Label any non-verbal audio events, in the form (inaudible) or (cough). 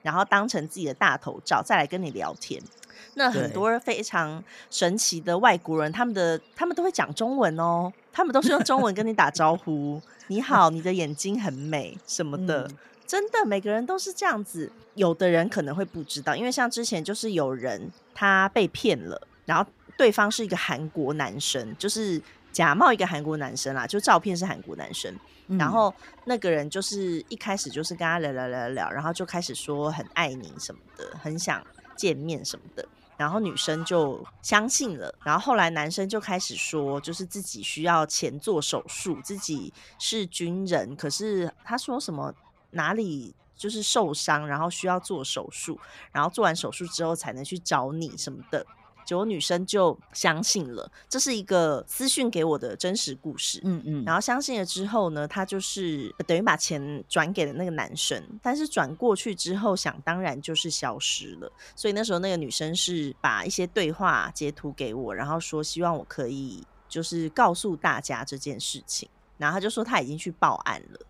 然后当成自己的大头照，再来跟你聊天。那很多非常神奇的外国人，他们的他们都会讲中文哦，他们都是用中文跟你打招呼：“ (laughs) 你好，你的眼睛很美”什么的。嗯真的，每个人都是这样子。有的人可能会不知道，因为像之前就是有人他被骗了，然后对方是一个韩国男生，就是假冒一个韩国男生啦，就照片是韩国男生、嗯。然后那个人就是一开始就是跟他聊聊聊聊，然后就开始说很爱你什么的，很想见面什么的。然后女生就相信了，然后后来男生就开始说，就是自己需要钱做手术，自己是军人，可是他说什么？哪里就是受伤，然后需要做手术，然后做完手术之后才能去找你什么的，结果女生就相信了，这是一个资讯给我的真实故事，嗯嗯，然后相信了之后呢，她就是等于把钱转给了那个男生，但是转过去之后想，想当然就是消失了，所以那时候那个女生是把一些对话截图给我，然后说希望我可以就是告诉大家这件事情。然后他就说他已经去报案了